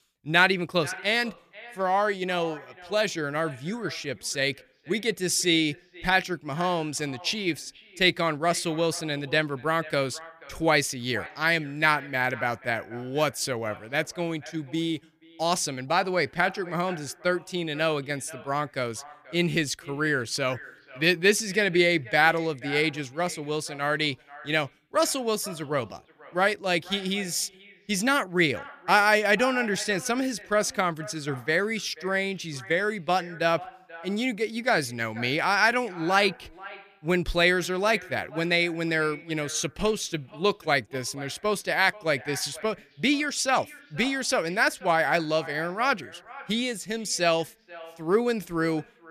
Not even close. And for our, you know, pleasure and our viewership's sake, we get to see Patrick Mahomes and the Chiefs take on Russell Wilson and the Denver Broncos twice a year. I am not mad about that whatsoever. That's going to be awesome. And by the way, Patrick Mahomes is thirteen and zero against the Broncos in his career. So. This is going to be a battle of the ages. Russell Wilson already, you know, Russell Wilson's a robot, right? Like he, he's he's not real. I, I I don't understand some of his press conferences are very strange. He's very buttoned up, and you get you guys know me. I, I don't like when players are like that when they when they're you know supposed to look like this and they're supposed to act like this. Supposed, be yourself. Be yourself, and that's why I love Aaron Rodgers. He is himself through and through.